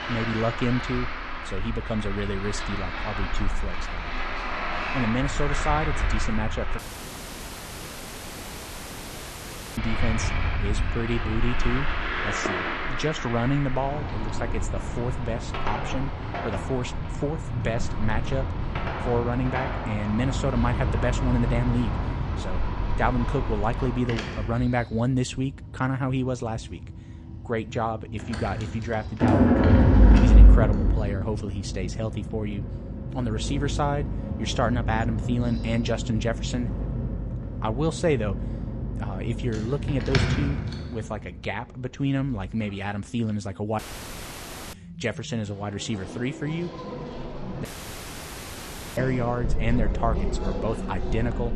maybe luck into, so he becomes a really risky like RB2 flex guy. On the Minnesota side, it's a decent matchup for defense is pretty booty too. Let's see, just running the ball, it looks like it's the fourth best option or the fourth fourth best matchup for a running back. And Minnesota might have the best one in the damn league. So Dalvin Cook will likely be the a running back one this week, kind of how he was last week. Great job if you got, if you drafted Dalvin Cook. He's an incredible player. Hopefully he stays healthy for you. On the receiver side, you're starting up Adam Thielen and Justin Jefferson. I will say though, uh, if you're looking at those two with like a gap between them, like maybe Adam Thielen is like a wide Jefferson is a wide receiver three for you, that's air yards and their targets are both identical.